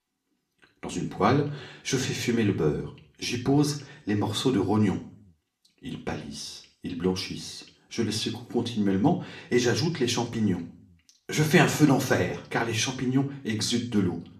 Dans une poêle, je fais fumer le beurre. J'y pose les morceaux de rognon. Ils palissent, ils blanchissent. Je les secoue continuellement et j'ajoute les champignons. Je fais un feu d'enfer car les champignons exudent de l'eau.